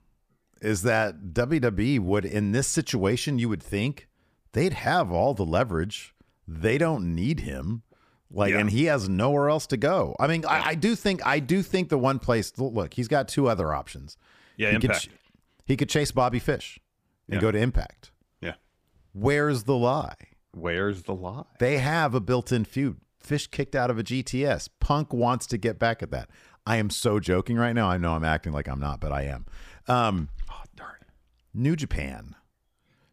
is that WWE would in this situation you would think they'd have all the leverage. They don't need him like yeah. and he has nowhere else to go i mean yeah. I, I do think i do think the one place look he's got two other options yeah he, impact. Could, ch- he could chase bobby fish and yeah. go to impact yeah where's the lie where's the lie they have a built-in feud fish kicked out of a gts punk wants to get back at that i am so joking right now i know i'm acting like i'm not but i am um oh, darn. new japan yeah